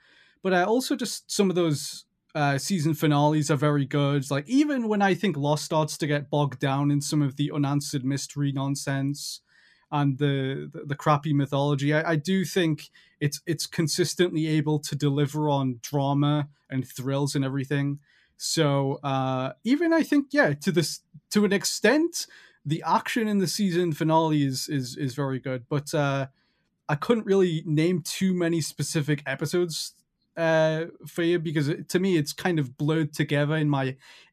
But I also just some of those uh, season finales are very good. Like even when I think Lost starts to get bogged down in some of the unanswered mystery nonsense and the the, the crappy mythology, I, I do think it's it's consistently able to deliver on drama and thrills and everything. So, uh, even I think, yeah, to this, to an extent the action in the season finale is, is, is very good, but, uh, I couldn't really name too many specific episodes, uh, for you because it, to me it's kind of blurred together in my,